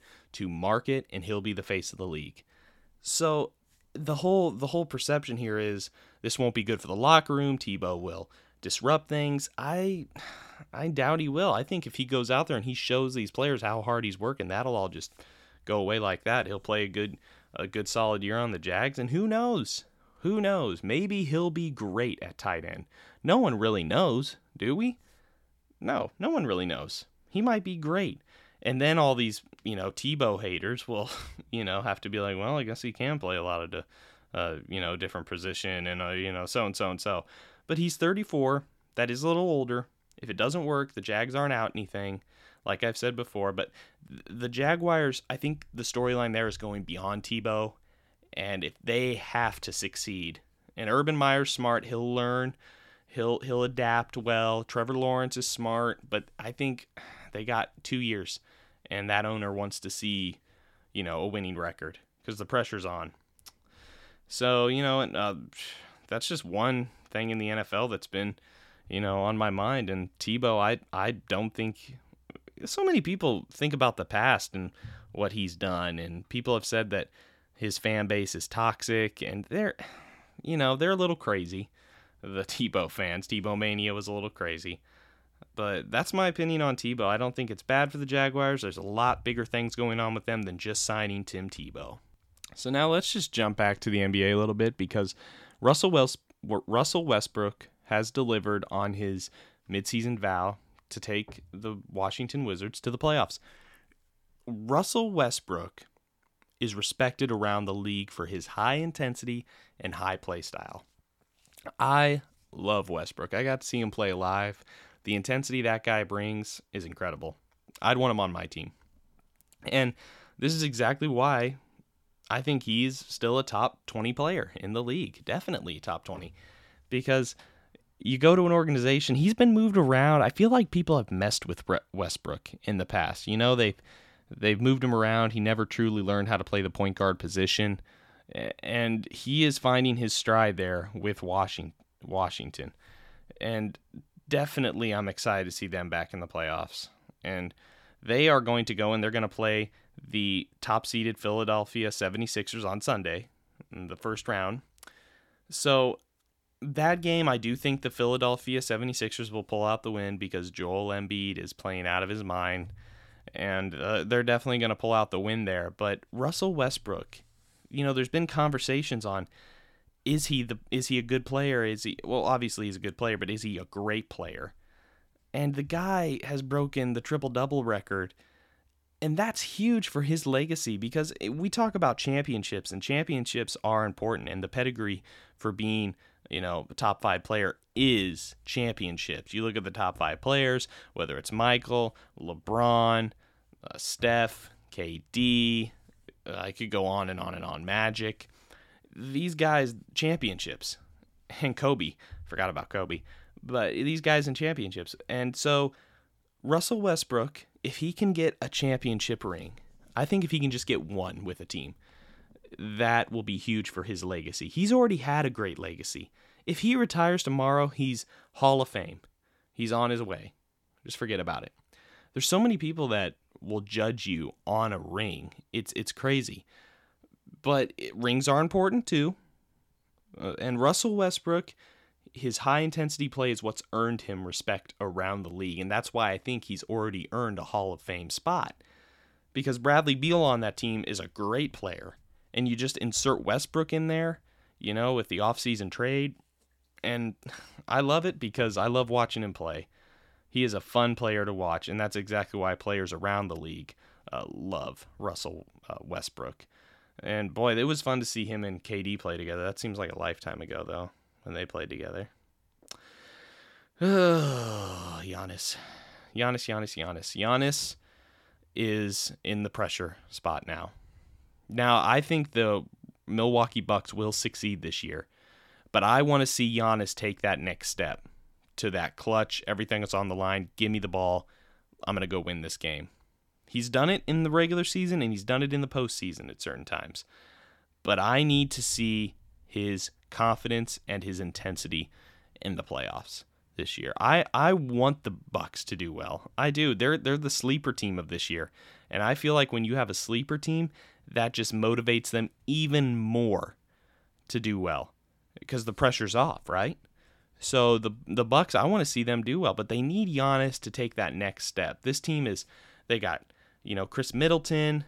to market and he'll be the face of the league so the whole the whole perception here is this won't be good for the locker room. Tebow will disrupt things. I I doubt he will. I think if he goes out there and he shows these players how hard he's working, that'll all just go away like that. He'll play a good a good solid year on the Jags. and who knows? Who knows? Maybe he'll be great at tight end. No one really knows, do we? No, no one really knows. He might be great. And then all these you know Tebow haters will you know have to be like well I guess he can play a lot of uh, you know different position and uh, you know so and so and so but he's 34 that is a little older if it doesn't work the Jags aren't out anything like I've said before but th- the Jaguars I think the storyline there is going beyond Tebow and if they have to succeed and Urban Meyer's smart he'll learn he'll he'll adapt well Trevor Lawrence is smart but I think they got two years. And that owner wants to see, you know, a winning record because the pressure's on. So you know, and, uh, that's just one thing in the NFL that's been, you know, on my mind. And Tebow, I, I don't think so many people think about the past and what he's done. And people have said that his fan base is toxic, and they're, you know, they're a little crazy. The Tebow fans, Tebow mania, was a little crazy. But that's my opinion on Tebow. I don't think it's bad for the Jaguars. There's a lot bigger things going on with them than just signing Tim Tebow. So now let's just jump back to the NBA a little bit because Russell Westbrook has delivered on his midseason vow to take the Washington Wizards to the playoffs. Russell Westbrook is respected around the league for his high intensity and high play style. I love Westbrook. I got to see him play live. The intensity that guy brings is incredible. I'd want him on my team, and this is exactly why I think he's still a top twenty player in the league. Definitely top twenty, because you go to an organization, he's been moved around. I feel like people have messed with Westbrook in the past. You know, they they've moved him around. He never truly learned how to play the point guard position, and he is finding his stride there with Washington. And definitely I'm excited to see them back in the playoffs and they are going to go and they're going to play the top seeded Philadelphia 76ers on Sunday in the first round so that game I do think the Philadelphia 76ers will pull out the win because Joel Embiid is playing out of his mind and uh, they're definitely going to pull out the win there but Russell Westbrook you know there's been conversations on is he, the, is he a good player is he well obviously he's a good player but is he a great player and the guy has broken the triple double record and that's huge for his legacy because we talk about championships and championships are important and the pedigree for being you know a top five player is championships you look at the top five players whether it's michael lebron steph kd i could go on and on and on magic these guys championships, and Kobe forgot about Kobe, but these guys in championships. And so Russell Westbrook, if he can get a championship ring, I think if he can just get one with a team, that will be huge for his legacy. He's already had a great legacy. If he retires tomorrow, he's Hall of Fame. He's on his way. Just forget about it. There's so many people that will judge you on a ring. it's it's crazy. But it, rings are important too. Uh, and Russell Westbrook, his high intensity play is what's earned him respect around the league. And that's why I think he's already earned a Hall of Fame spot. Because Bradley Beal on that team is a great player. And you just insert Westbrook in there, you know, with the offseason trade. And I love it because I love watching him play. He is a fun player to watch. And that's exactly why players around the league uh, love Russell uh, Westbrook. And boy, it was fun to see him and KD play together. That seems like a lifetime ago, though, when they played together. Giannis. Giannis, Giannis, Giannis. Giannis is in the pressure spot now. Now, I think the Milwaukee Bucks will succeed this year, but I want to see Giannis take that next step to that clutch, everything that's on the line. Give me the ball. I'm going to go win this game. He's done it in the regular season and he's done it in the postseason at certain times. But I need to see his confidence and his intensity in the playoffs this year. I, I want the Bucks to do well. I do. They're they're the sleeper team of this year. And I feel like when you have a sleeper team, that just motivates them even more to do well. Because the pressure's off, right? So the the Bucks, I want to see them do well. But they need Giannis to take that next step. This team is they got you know Chris Middleton.